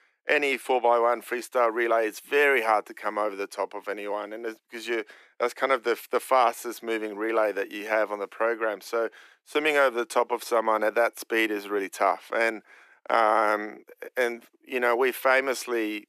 any four by one freestyle relay, it's very hard to come over the top of anyone. And it's because you that's kind of the the fastest moving relay that you have on the program. So swimming over the top of someone at that speed is really tough. And um, and you know, we famously,